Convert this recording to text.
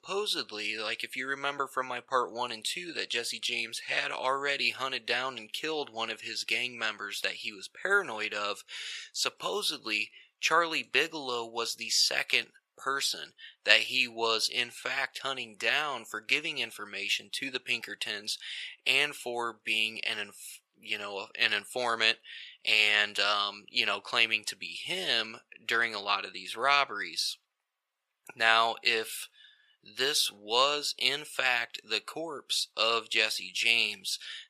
like, if you remember from my part one and two, that Jesse James had already hunted down and killed one of his gang members that he was paranoid of. Supposedly, Charlie Bigelow was the second person that he was, in fact, hunting down for giving information to the Pinkertons and for being an, you know, an informant and, um, you know, claiming to be him during a lot of these robberies. Now, if this was in fact the corpse of Jesse James,